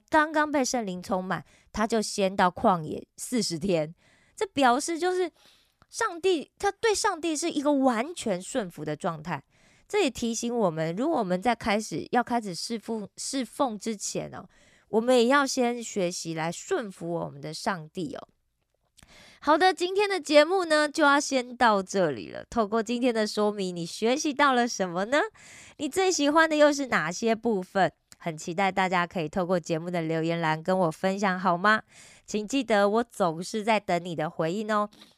刚刚被圣灵充满，他就先到旷野四十天，这表示就是上帝，他对上帝是一个完全顺服的状态。这也提醒我们，如果我们在开始要开始侍奉侍奉之前哦。我们也要先学习来顺服我们的上帝哦。好的，今天的节目呢就要先到这里了。透过今天的说明，你学习到了什么呢？你最喜欢的又是哪些部分？很期待大家可以透过节目的留言栏跟我分享，好吗？请记得，我总是在等你的回应哦